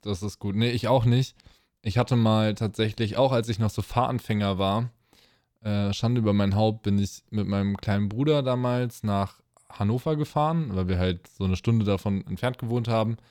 das ist gut. Nee, ich auch nicht. Ich hatte mal tatsächlich, auch als ich noch so Fahranfänger war, äh, Schande über mein Haupt, bin ich mit meinem kleinen Bruder damals nach Hannover gefahren, weil wir halt so eine Stunde davon entfernt gewohnt haben.